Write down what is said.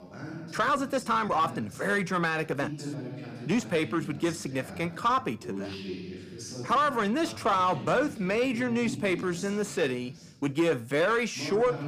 trials at this time were often very dramatic events newspapers would give significant copy to them however in this trial both major newspapers in the city would give very short.